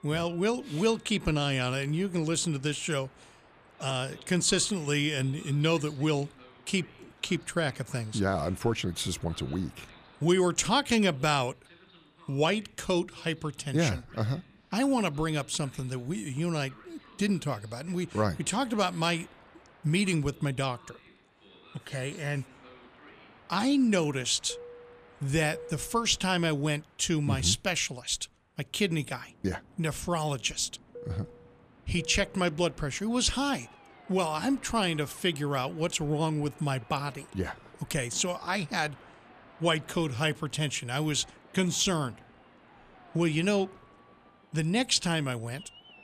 Well, well, we'll keep an eye on it. And you can listen to this show uh, consistently and, and know that we'll keep, keep track of things. Yeah. Unfortunately, it's just once a week. We were talking about white coat hypertension. Yeah, uh huh. I want to bring up something that we you and I didn't talk about, and we right. we talked about my meeting with my doctor. Okay, and I noticed that the first time I went to my mm-hmm. specialist, my kidney guy, yeah. nephrologist, uh-huh. he checked my blood pressure. It was high. Well, I'm trying to figure out what's wrong with my body. Yeah. Okay, so I had. White coat hypertension. I was concerned. Well, you know, the next time I went,